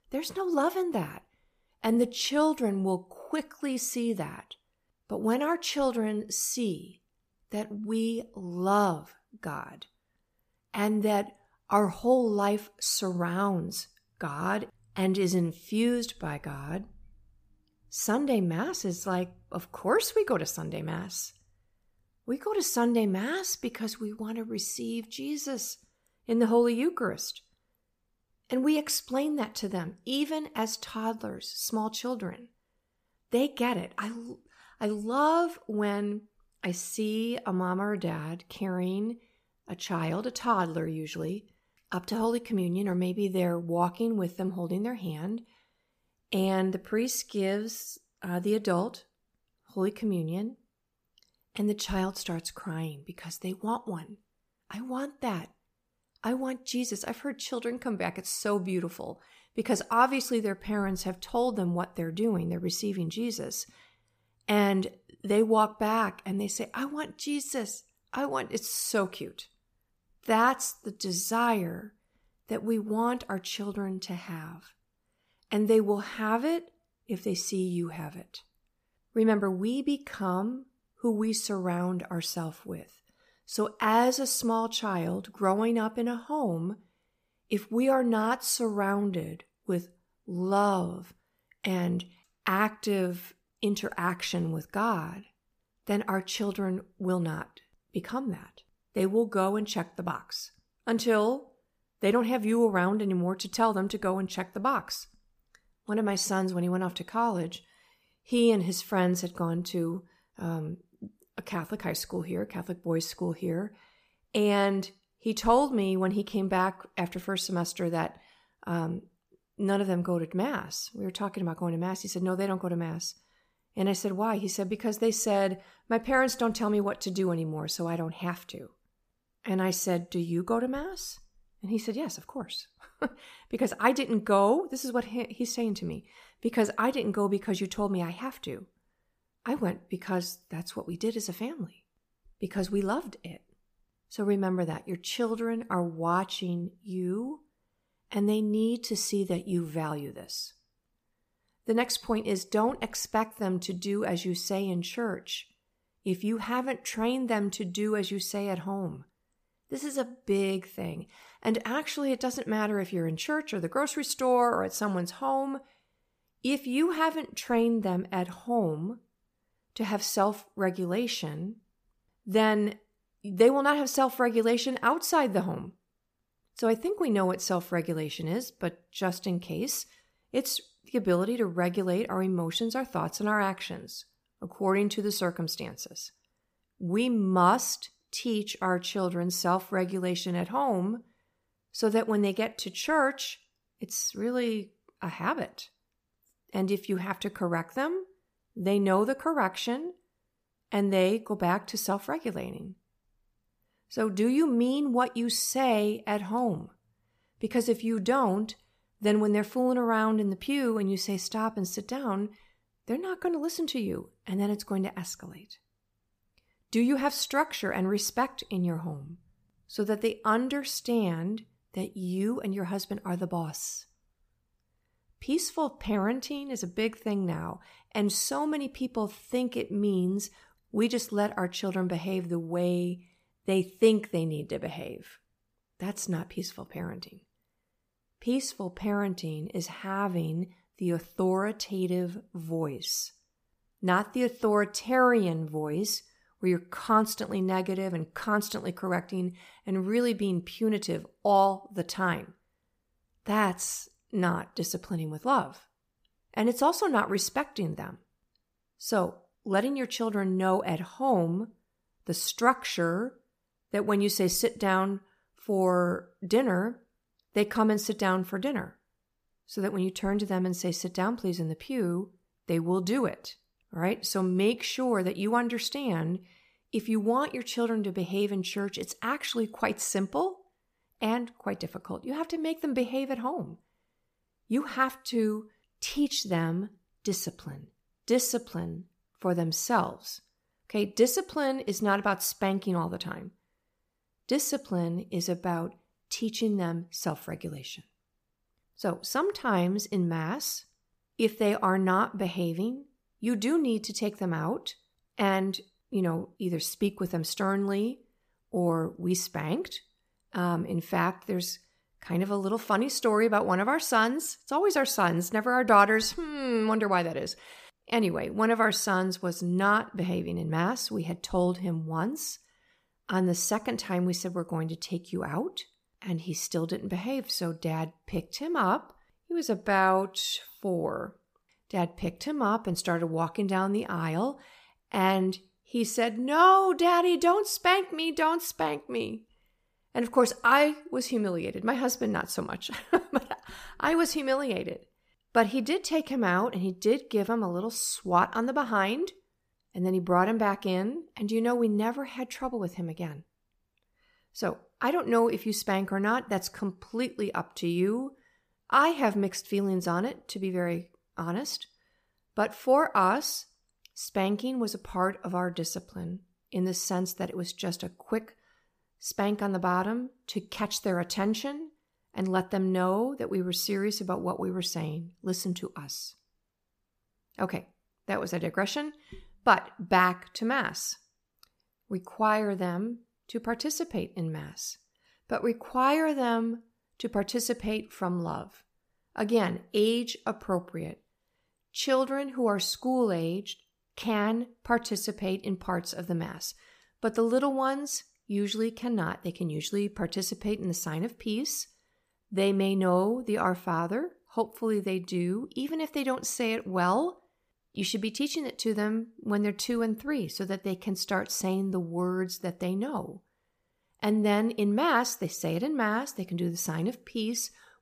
there's no love in that. And the children will quickly see that. But when our children see, that we love God and that our whole life surrounds God and is infused by God. Sunday Mass is like, of course, we go to Sunday Mass. We go to Sunday Mass because we want to receive Jesus in the Holy Eucharist. And we explain that to them, even as toddlers, small children. They get it. I, I love when i see a mom or dad carrying a child a toddler usually up to holy communion or maybe they're walking with them holding their hand and the priest gives uh, the adult holy communion and the child starts crying because they want one i want that i want jesus i've heard children come back it's so beautiful because obviously their parents have told them what they're doing they're receiving jesus and They walk back and they say, I want Jesus. I want, it's so cute. That's the desire that we want our children to have. And they will have it if they see you have it. Remember, we become who we surround ourselves with. So as a small child growing up in a home, if we are not surrounded with love and active, interaction with God then our children will not become that they will go and check the box until they don't have you around anymore to tell them to go and check the box one of my sons when he went off to college he and his friends had gone to um, a Catholic high school here Catholic boys school here and he told me when he came back after first semester that um, none of them go to mass we were talking about going to mass he said no they don't go to mass and I said, why? He said, because they said, my parents don't tell me what to do anymore, so I don't have to. And I said, Do you go to Mass? And he said, Yes, of course. because I didn't go. This is what he's saying to me. Because I didn't go because you told me I have to. I went because that's what we did as a family, because we loved it. So remember that your children are watching you, and they need to see that you value this. The next point is don't expect them to do as you say in church if you haven't trained them to do as you say at home. This is a big thing. And actually, it doesn't matter if you're in church or the grocery store or at someone's home. If you haven't trained them at home to have self regulation, then they will not have self regulation outside the home. So I think we know what self regulation is, but just in case, it's the ability to regulate our emotions, our thoughts, and our actions according to the circumstances. We must teach our children self regulation at home so that when they get to church, it's really a habit. And if you have to correct them, they know the correction and they go back to self regulating. So, do you mean what you say at home? Because if you don't, then, when they're fooling around in the pew and you say stop and sit down, they're not going to listen to you. And then it's going to escalate. Do you have structure and respect in your home so that they understand that you and your husband are the boss? Peaceful parenting is a big thing now. And so many people think it means we just let our children behave the way they think they need to behave. That's not peaceful parenting. Peaceful parenting is having the authoritative voice, not the authoritarian voice where you're constantly negative and constantly correcting and really being punitive all the time. That's not disciplining with love. And it's also not respecting them. So letting your children know at home the structure that when you say sit down for dinner, they come and sit down for dinner so that when you turn to them and say sit down please in the pew they will do it all right so make sure that you understand if you want your children to behave in church it's actually quite simple and quite difficult you have to make them behave at home you have to teach them discipline discipline for themselves okay discipline is not about spanking all the time discipline is about Teaching them self regulation. So sometimes in mass, if they are not behaving, you do need to take them out and, you know, either speak with them sternly or we spanked. Um, In fact, there's kind of a little funny story about one of our sons. It's always our sons, never our daughters. Hmm, wonder why that is. Anyway, one of our sons was not behaving in mass. We had told him once. On the second time, we said, We're going to take you out. And he still didn't behave, so Dad picked him up. He was about four. Dad picked him up and started walking down the aisle. And he said, No, Daddy, don't spank me, don't spank me. And of course I was humiliated. My husband not so much. but I was humiliated. But he did take him out and he did give him a little SWAT on the behind. And then he brought him back in. And you know, we never had trouble with him again. So I don't know if you spank or not. That's completely up to you. I have mixed feelings on it, to be very honest. But for us, spanking was a part of our discipline in the sense that it was just a quick spank on the bottom to catch their attention and let them know that we were serious about what we were saying. Listen to us. Okay, that was a digression. But back to Mass. Require them. To participate in Mass, but require them to participate from love. Again, age appropriate. Children who are school aged can participate in parts of the Mass, but the little ones usually cannot. They can usually participate in the sign of peace. They may know the Our Father. Hopefully, they do. Even if they don't say it well, you should be teaching it to them when they're two and three, so that they can start saying the words that they know. And then in mass, they say it in mass. They can do the sign of peace